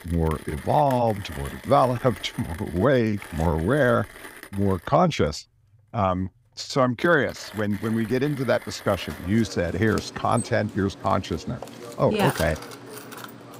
more evolved more developed more awake more aware more conscious um so i'm curious when when we get into that discussion you said here's content here's consciousness oh yeah. okay